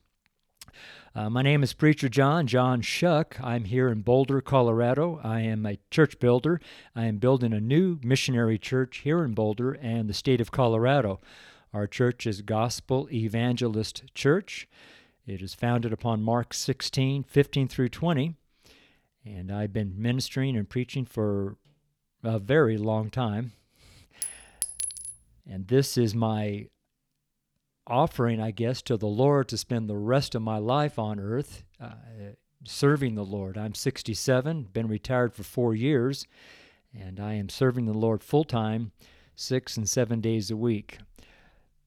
uh, my name is preacher john john shuck i'm here in boulder colorado i am a church builder i am building a new missionary church here in boulder and the state of colorado our church is gospel evangelist church it is founded upon mark 16 15 through 20 and i've been ministering and preaching for a very long time. And this is my offering, I guess, to the Lord to spend the rest of my life on earth uh, serving the Lord. I'm 67, been retired for four years, and I am serving the Lord full time, six and seven days a week.